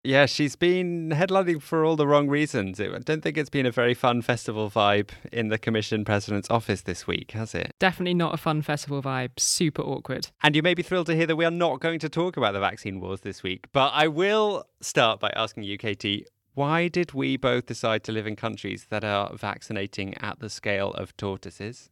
Yeah, she's been headlining for all the wrong reasons. I don't think it's been a very fun festival vibe in the Commission President's office this week, has it? Definitely not a fun festival vibe. Super awkward. And you may be thrilled to hear that we are not going to talk about the vaccine wars this week. But I will start by asking you, KT. Why did we both decide to live in countries that are vaccinating at the scale of tortoises?